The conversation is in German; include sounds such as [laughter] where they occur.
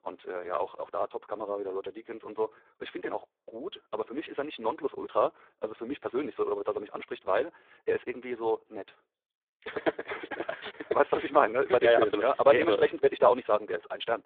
und äh, ja auch, auch da Top-Kamera wieder Roger Deakins und so. Ich finde den auch gut, aber für mich ist er nicht Non plus Ultra. Also für mich persönlich so, oder dass er mich anspricht, weil er ist irgendwie so nett. [lacht] [lacht] weißt du, was ich meine? Ne? Bei dem ja, Film, ja, Absolut. Ja? Aber nee, dementsprechend also, werde ich da auch nicht sagen, der ist ein Stern.